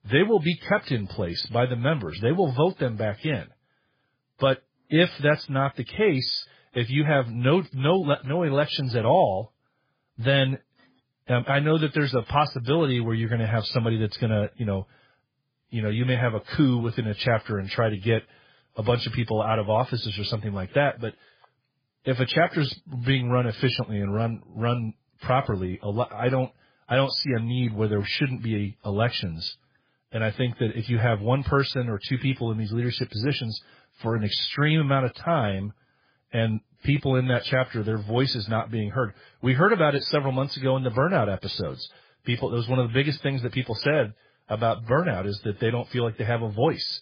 they will be kept in place by the members they will vote them back in but if that's not the case if you have no no no elections at all then um, i know that there's a possibility where you're going to have somebody that's going to you know you know you may have a coup within a chapter and try to get a bunch of people out of offices or something like that but if a chapter's being run efficiently and run run properly, a lot, I don't I don't see a need where there shouldn't be elections. And I think that if you have one person or two people in these leadership positions for an extreme amount of time, and people in that chapter, their voice is not being heard. We heard about it several months ago in the burnout episodes. People it was one of the biggest things that people said about burnout is that they don't feel like they have a voice